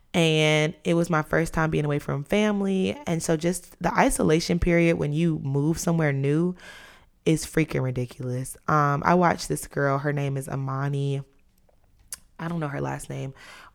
and it was my first time being away from family and so just the isolation period when you move somewhere new is freaking ridiculous um i watched this girl her name is amani i don't know her last name